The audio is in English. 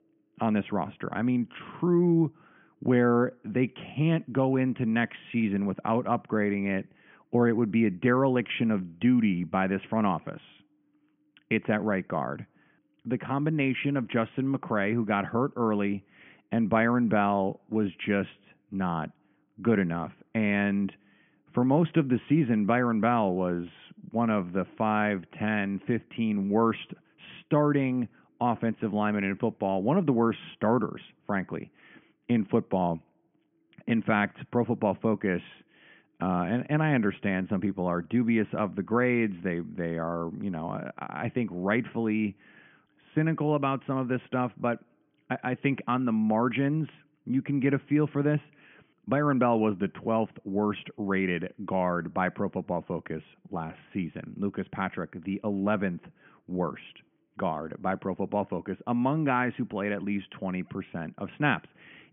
on this roster, I mean, true where they can't go into next season without upgrading it, or it would be a dereliction of duty by this front office, it's at right guard. The combination of Justin McCray, who got hurt early, and Byron Bell was just not. Good enough. And for most of the season, Byron Bell was one of the 5, 10, 15 worst starting offensive linemen in football, one of the worst starters, frankly, in football. In fact, pro football focus, uh, and and I understand some people are dubious of the grades. They they are, you know, I I think rightfully cynical about some of this stuff, but I, I think on the margins, you can get a feel for this. Byron Bell was the 12th worst rated guard by Pro Football Focus last season. Lucas Patrick, the 11th worst guard by Pro Football Focus among guys who played at least 20% of snaps.